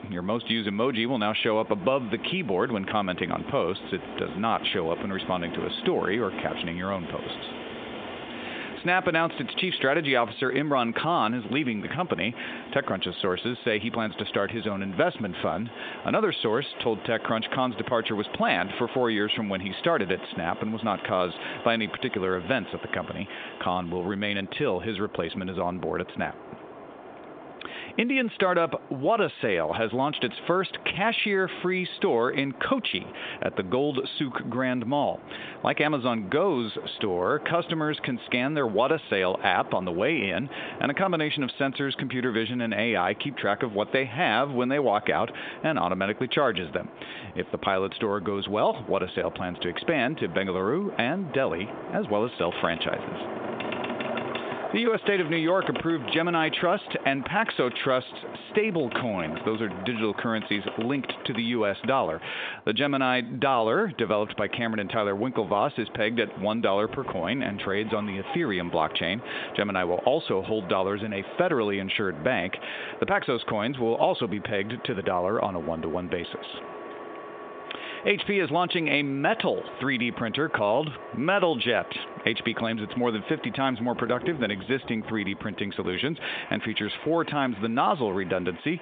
Your most used emoji will now show up above the keyboard when commenting on posts. It does not show up when responding to a story or captioning your own posts. Snap announced its chief strategy officer, Imran Khan, is leaving the company. TechCrunch's sources say he plans to start his own investment fund. Another source told TechCrunch Khan's departure was planned for four years from when he started at Snap and was not caused by any particular events at the company. Khan will remain until his replacement is on board at Snap. Indian startup WataSale has launched its first cashier-free store in Kochi at the Gold Souk Grand Mall. Like Amazon Go's store, customers can scan their Sale app on the way in, and a combination of sensors, computer vision, and AI keep track of what they have when they walk out and automatically charges them. If the pilot store goes well, Wattasale plans to expand to Bengaluru and Delhi as well as sell franchises. The U.S. state of New York approved Gemini Trust and Paxo Trust's stable coins. Those are digital currencies linked to the U.S. dollar. The Gemini dollar, developed by Cameron and Tyler Winklevoss, is pegged at $1 per coin and trades on the Ethereum blockchain. Gemini will also hold dollars in a federally insured bank. The Paxos coins will also be pegged to the dollar on a one-to-one basis. HP is launching a metal 3D printer called MetalJet. HP claims it's more than 50 times more productive than existing 3D printing solutions and features four times the nozzle redundancy